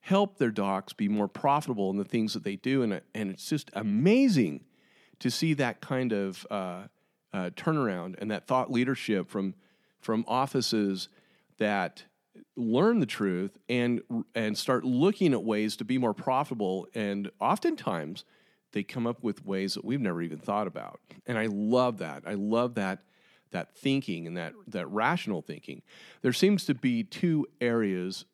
help their docs be more profitable in the things that they do and, uh, and it's just amazing to see that kind of uh, uh, turnaround and that thought leadership from from offices. That learn the truth and, and start looking at ways to be more profitable. And oftentimes, they come up with ways that we've never even thought about. And I love that. I love that, that thinking and that, that rational thinking. There seems to be two areas